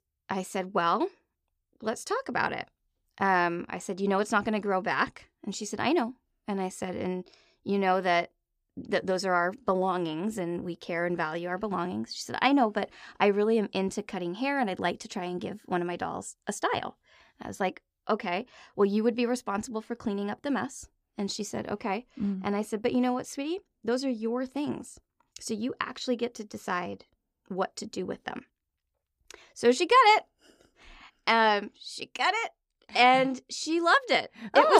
I said, well, let's talk about it. Um, I said, you know, it's not going to grow back. And she said, I know. And I said, and you know that th- those are our belongings and we care and value our belongings. She said, I know, but I really am into cutting hair and I'd like to try and give one of my dolls a style. And I was like, okay, well, you would be responsible for cleaning up the mess. And she said, okay. Mm. And I said, but you know what, sweetie? Those are your things. So you actually get to decide what to do with them so she got it um, she got it and she loved it it oh.